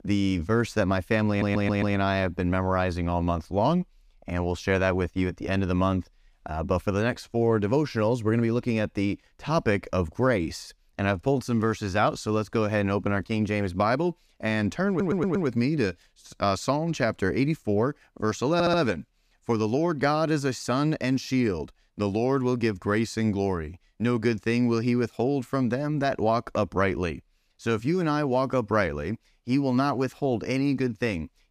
the verse that my family and I have been memorizing all month long. And we'll share that with you at the end of the month. Uh, but for the next four devotionals, we're going to be looking at the topic of grace. And I've pulled some verses out. So let's go ahead and open our King James Bible and turn with me to uh, Psalm chapter 84, verse 11. For the Lord God is a sun and shield. The Lord will give grace and glory, no good thing will he withhold from them that walk uprightly. So if you and I walk uprightly, he will not withhold any good thing.